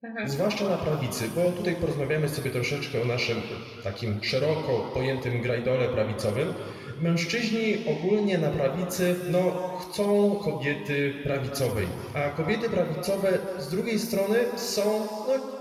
zwłaszcza na prawicy, bo tutaj porozmawiamy sobie troszeczkę o naszym takim szeroko pojętym grajdole prawicowym, mężczyźni ogólnie na prawicy, no chcą kobiety prawicowej, a kobiety prawicowe z drugiej strony są no,